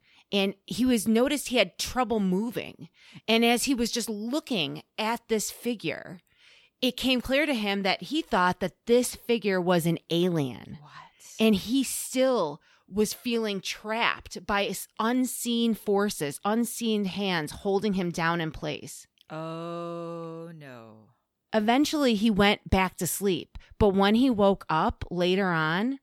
and he was noticed he had trouble moving and as he was just looking at this figure it came clear to him that he thought that this figure was an alien what? and he still was feeling trapped by unseen forces unseen hands holding him down in place oh no eventually he went back to sleep but when he woke up later on